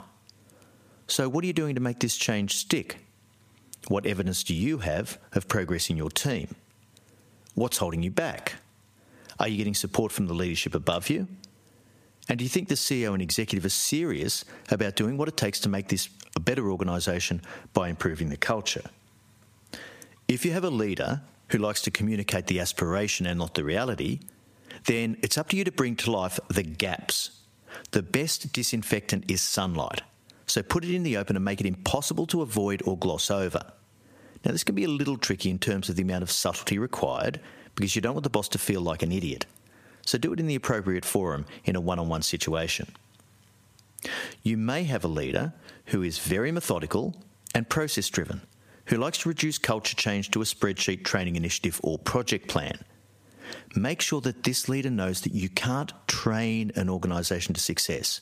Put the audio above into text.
So, what are you doing to make this change stick? What evidence do you have of progress in your team? What's holding you back? Are you getting support from the leadership above you? And do you think the CEO and executive are serious about doing what it takes to make this a better organisation by improving the culture? If you have a leader who likes to communicate the aspiration and not the reality, then it's up to you to bring to life the gaps. The best disinfectant is sunlight, so put it in the open and make it impossible to avoid or gloss over. Now, this can be a little tricky in terms of the amount of subtlety required. Because you don't want the boss to feel like an idiot. So do it in the appropriate forum in a one on one situation. You may have a leader who is very methodical and process driven, who likes to reduce culture change to a spreadsheet, training initiative, or project plan. Make sure that this leader knows that you can't train an organisation to success,